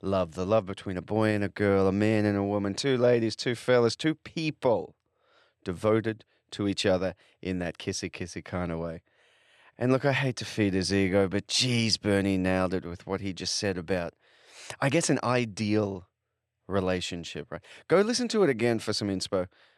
love the love between a boy and a girl, a man and a woman, two ladies, two fellas, two people devoted to each other in that kissy, kissy kind of way. And look, I hate to feed his ego, but jeez, Bernie nailed it with what he just said about, I guess, an ideal. Relationship, right? Go listen to it again for some inspo